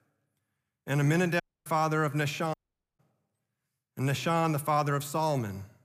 and Aminadab father of Nashon, and Nashan the father of Solomon,